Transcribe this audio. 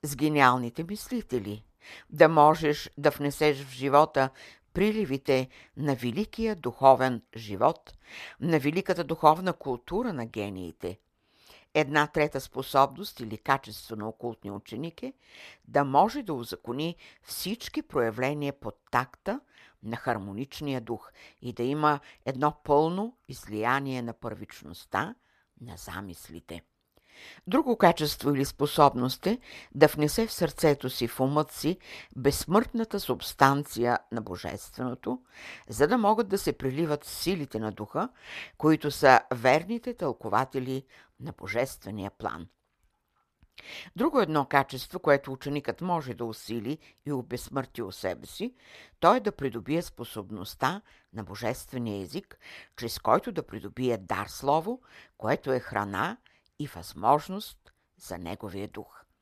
с гениалните мислители, да можеш да внесеш в живота приливите на великия духовен живот, на великата духовна култура на гениите. Една трета способност или качество на окултни ученики е да може да узакони всички проявления под такта на хармоничния дух и да има едно пълно излияние на първичността, на замислите. Друго качество или способност е да внесе в сърцето си, в умът си, безсмъртната субстанция на Божественото, за да могат да се приливат силите на духа, които са верните тълкователи на Божествения план. Друго едно качество, което ученикът може да усили и обесмърти у себе си, то е да придобие способността на божествения език, чрез който да придобие дар слово, което е храна и възможност за неговия дух.